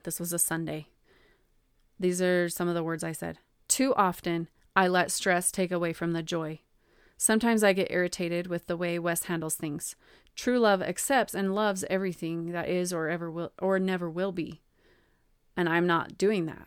This was a Sunday. These are some of the words I said. Too often I let stress take away from the joy. Sometimes I get irritated with the way Wes handles things. True love accepts and loves everything that is or ever will or never will be. And I'm not doing